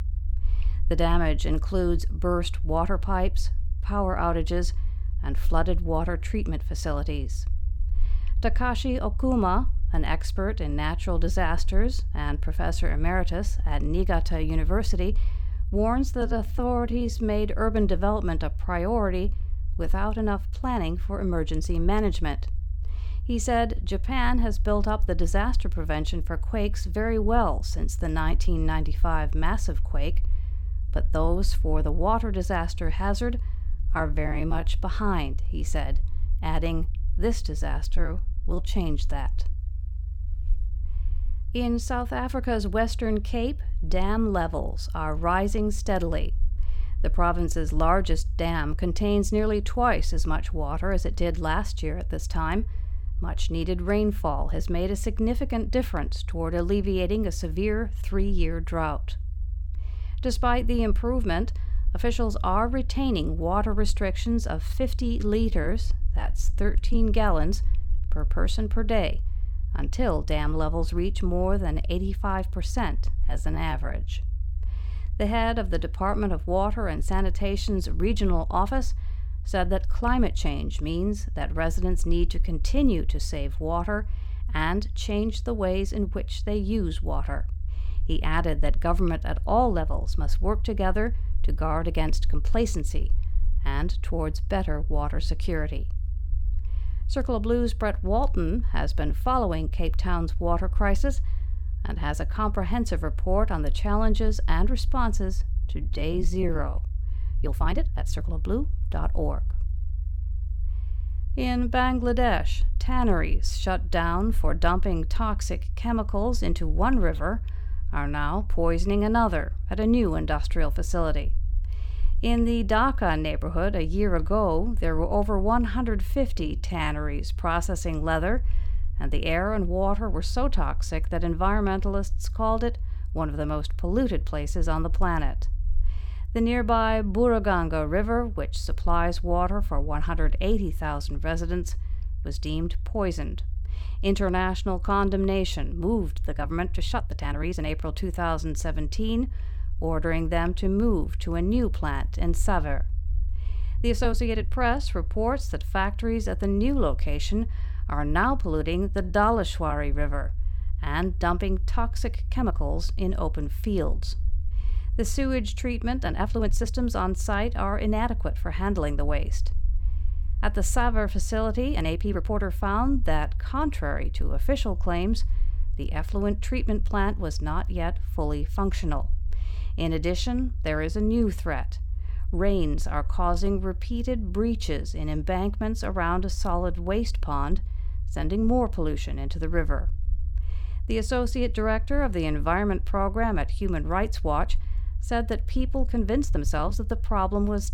The damage includes burst water pipes, power outages, and flooded water treatment facilities. Takashi Okuma, an expert in natural disasters and professor emeritus at Niigata University, warns that authorities made urban development a priority without enough planning for emergency management. He said Japan has built up the disaster prevention for quakes very well since the 1995 massive quake, but those for the water disaster hazard are very much behind, he said, adding, This disaster. Will change that. In South Africa's Western Cape, dam levels are rising steadily. The province's largest dam contains nearly twice as much water as it did last year at this time. Much needed rainfall has made a significant difference toward alleviating a severe three year drought. Despite the improvement, officials are retaining water restrictions of 50 liters, that's 13 gallons per person per day until dam levels reach more than 85% as an average the head of the department of water and sanitation's regional office said that climate change means that residents need to continue to save water and change the ways in which they use water he added that government at all levels must work together to guard against complacency and towards better water security Circle of Blue's Brett Walton has been following Cape Town's water crisis and has a comprehensive report on the challenges and responses to Day Zero. You'll find it at CircleOfBlue.org. In Bangladesh, tanneries shut down for dumping toxic chemicals into one river are now poisoning another at a new industrial facility. In the Dhaka neighborhood a year ago, there were over 150 tanneries processing leather, and the air and water were so toxic that environmentalists called it one of the most polluted places on the planet. The nearby Buraganga River, which supplies water for 180,000 residents, was deemed poisoned. International condemnation moved the government to shut the tanneries in April 2017. Ordering them to move to a new plant in Savar. The Associated Press reports that factories at the new location are now polluting the Dalishwari River and dumping toxic chemicals in open fields. The sewage treatment and effluent systems on site are inadequate for handling the waste. At the Savar facility, an AP reporter found that, contrary to official claims, the effluent treatment plant was not yet fully functional. In addition, there is a new threat rains are causing repeated breaches in embankments around a solid waste pond, sending more pollution into the river. The associate director of the Environment Program at Human Rights Watch said that people convinced themselves that the problem was